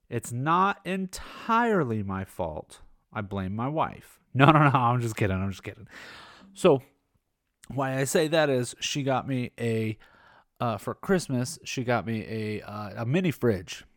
It's not entirely my fault. I blame my wife. No, no, no. I'm just kidding. I'm just kidding. So, why I say that is she got me a. Uh, for Christmas she got me a uh, a mini fridge,